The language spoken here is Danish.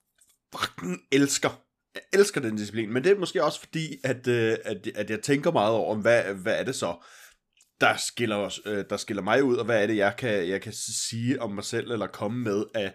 fucking elsker. Jeg elsker den disciplin, men det er måske også fordi, at, øh, at, at jeg tænker meget over, hvad, hvad er det så? Der skiller, der skiller mig ud, og hvad er det, jeg kan, jeg kan sige om mig selv, eller komme med af